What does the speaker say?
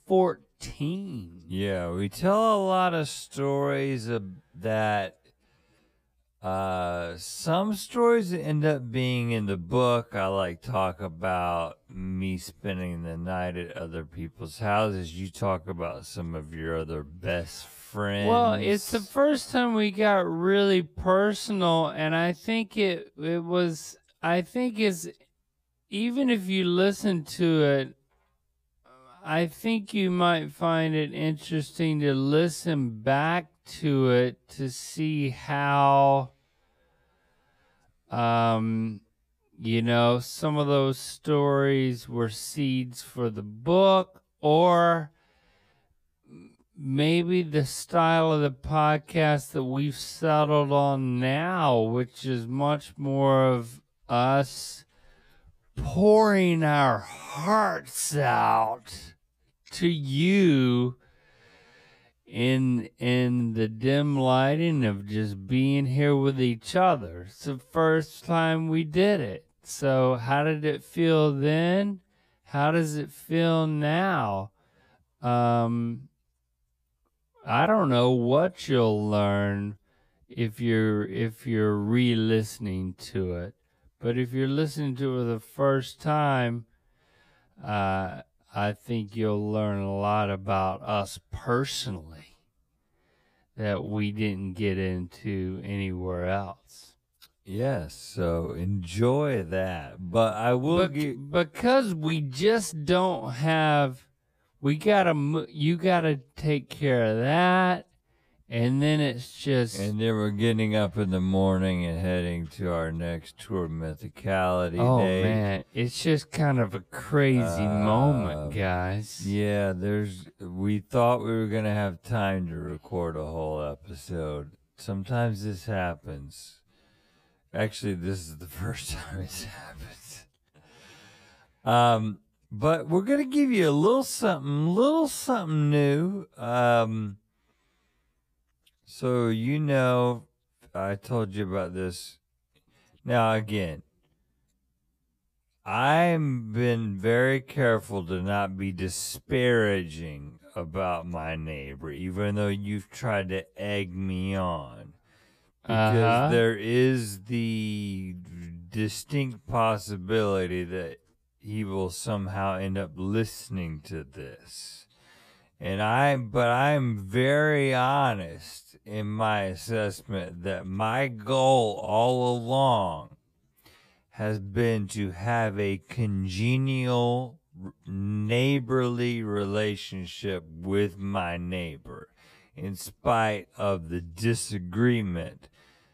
fourteen. Yeah, we tell a lot of stories of that. Uh, some stories that end up being in the book. I like talk about me spending the night at other people's houses. You talk about some of your other best friends. Well, it's the first time we got really personal and I think it it was I think is even if you listen to it, I think you might find it interesting to listen back to it to see how um you know some of those stories were seeds for the book or maybe the style of the podcast that we've settled on now, which is much more of us pouring our hearts out to you. In, in the dim lighting of just being here with each other it's the first time we did it so how did it feel then how does it feel now um, i don't know what you'll learn if you're if you're re-listening to it but if you're listening to it for the first time uh, i think you'll learn a lot about us personally that we didn't get into anywhere else yeah so enjoy that but i will. Be- g- because we just don't have we got to you got to take care of that. And then it's just, and then we're getting up in the morning and heading to our next tour of mythicality. Oh day. man, it's just kind of a crazy uh, moment, guys. Yeah, there's. We thought we were going to have time to record a whole episode. Sometimes this happens. Actually, this is the first time this happens. Um, but we're going to give you a little something, little something new. Um, so you know, I told you about this. Now again, I've been very careful to not be disparaging about my neighbor, even though you've tried to egg me on, because uh-huh. there is the distinct possibility that he will somehow end up listening to this. And I but I'm very honest in my assessment that my goal all along has been to have a congenial neighborly relationship with my neighbor in spite of the disagreement